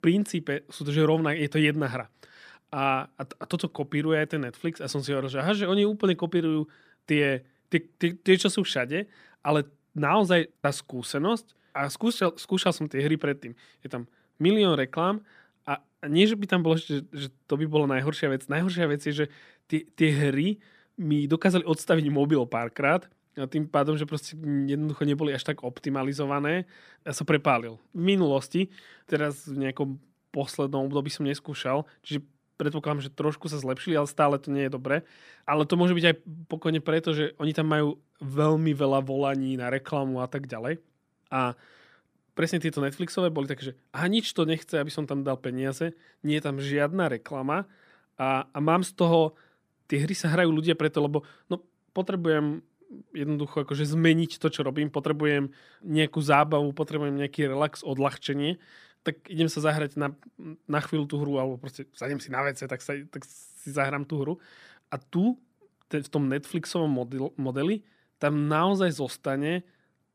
princípe sú to, že rovnak- je to jedna hra. A, a to, co a kopíruje aj ten Netflix, a som si hovoril, že, aha, že oni úplne kopírujú tie tie, tie, tie, čo sú všade, ale naozaj tá skúsenosť, a skúšal, skúšal som tie hry predtým, je tam milión reklám a nie, že by tam bolo že, že to by bolo najhoršia vec. Najhoršia vec je, že tie, tie hry mi dokázali odstaviť mobil párkrát, tým pádom, že proste jednoducho neboli až tak optimalizované. Ja som prepálil v minulosti, teraz v nejakom poslednom období som neskúšal, čiže predpokladám, že trošku sa zlepšili, ale stále to nie je dobre. Ale to môže byť aj pokojne preto, že oni tam majú veľmi veľa volaní na reklamu a tak ďalej. A Presne tieto Netflixové boli, takže že nič to nechce, aby som tam dal peniaze, nie je tam žiadna reklama. A, a mám z toho, tie hry sa hrajú ľudia preto, lebo no, potrebujem jednoducho, že akože zmeniť to, čo robím, potrebujem nejakú zábavu, potrebujem nejaký relax, odľahčenie. Tak idem sa zahrať na, na chvíľu tú hru, alebo proste zadem si na veci, tak, tak si zahrám tú hru. A tu, v tom Netflixovom modeli, tam naozaj zostane.